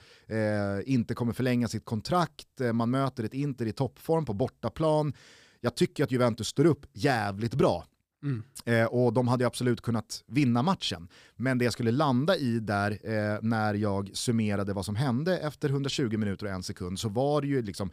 eh, inte kommer förlänga sitt kontrakt. Eh, man möter ett inte i toppform på bortaplan. Jag tycker att Juventus står upp jävligt bra. Mm. Eh, och de hade absolut kunnat vinna matchen. Men det jag skulle landa i där, eh, när jag summerade vad som hände efter 120 minuter och en sekund, så var det ju liksom,